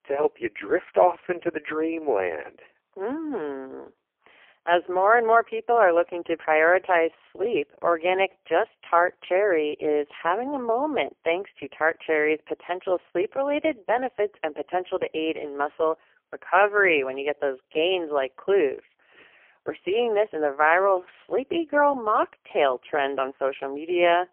to help you drift off into the dreamland. Mmm. As more and more people are looking to prioritize sleep, organic just tart cherry is having a moment thanks to tart cherry's potential sleep-related benefits and potential to aid in muscle recovery when you get those gains like clues. We're seeing this in the viral sleepy girl mocktail trend on social media.